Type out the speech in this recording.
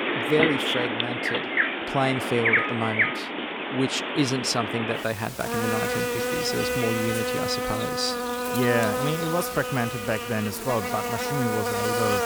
Very fragmented playing field at the moment, which isn't something that they had back in the 1950s. There was more unity, I suppose. Yeah, I mean, it was fragmented back then as well, but Mashimi was able